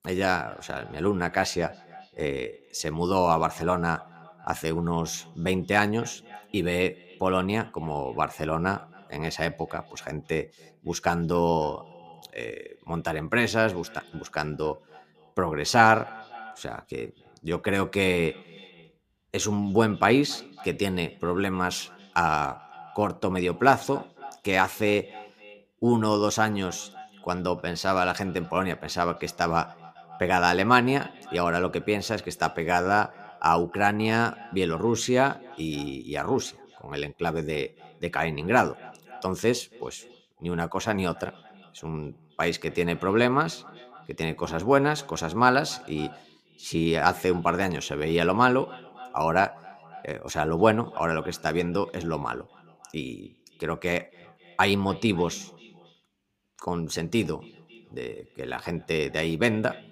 ella, o sea, mi alumna Casia eh, se mudó a Barcelona hace unos 20 años y ve Polonia como Barcelona en esa época, pues gente... Buscando eh, montar empresas, busca- buscando progresar. O sea que yo creo que es un buen país que tiene problemas a corto-medio plazo, que hace uno o dos años, cuando pensaba la gente en Polonia, pensaba que estaba pegada a Alemania, y ahora lo que piensa es que está pegada a Ucrania, Bielorrusia y, y a Rusia, con el enclave de, de Kaliningrado. Entonces, pues ni una cosa ni otra es un país que tiene problemas que tiene cosas buenas cosas malas y si hace un par de años se veía lo malo ahora eh, o sea lo bueno ahora lo que está viendo es lo malo y creo que hay motivos con sentido de que la gente de ahí venda